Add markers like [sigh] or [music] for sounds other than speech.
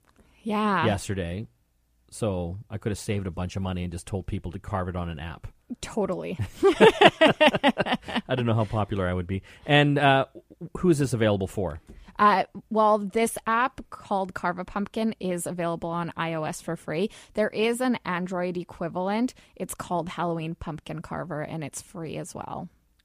yeah. yesterday. So I could have saved a bunch of money and just told people to carve it on an app. Totally. [laughs] [laughs] I don't know how popular I would be. And uh, who is this available for? Uh, While well, this app called Carve a Pumpkin is available on iOS for free, there is an Android equivalent. It's called Halloween Pumpkin Carver and it's free as well.